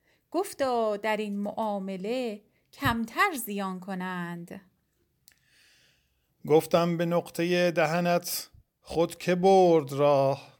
گفتا در این معامله کمتر زیان کنند گفتم به نقطه دهنت خود که برد راه